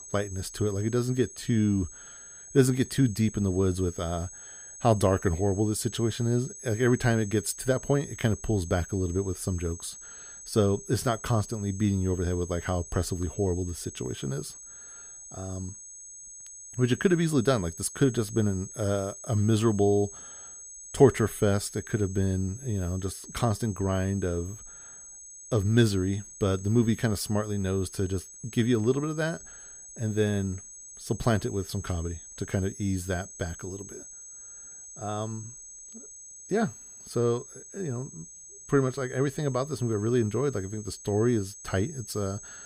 lightness to it. Like it doesn't get too it doesn't get too deep in the woods with uh how dark and horrible this situation is. Like every time it gets to that point, it kinda of pulls back a little bit with some jokes. So it's not constantly beating you over the head with like how oppressively horrible the situation is. Um which it could have easily done. Like this could have just been an uh, a miserable torture fest. It could have been, you know, just constant grind of of misery, but the movie kind of smartly knows to just give you a little bit of that and then supplant it with some comedy to kind of ease that back a little bit. Um, yeah. So you know, pretty much like everything about this movie, I really enjoyed. Like, I think the story is tight. It's a,